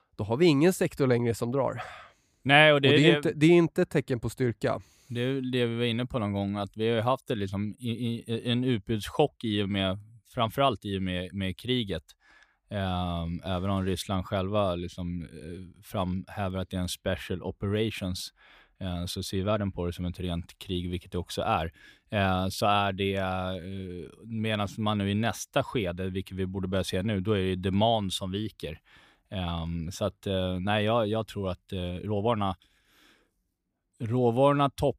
då har vi ingen sektor längre som drar. Nej, och det, och det är inte är... ett är tecken på styrka. Det, det vi var inne på någon gång, att vi har ju haft det liksom i, i, en utbudsschock i och med, framförallt i och med, med kriget. Äm, även om Ryssland själva liksom framhäver att det är en special operations, Äm, så ser världen på det som ett rent krig, vilket det också är. Äm, så är det medan man nu i nästa skede, vilket vi borde börja se nu, då är det demand som viker. Äm, så att, nej, jag, jag tror att råvarorna Råvarorna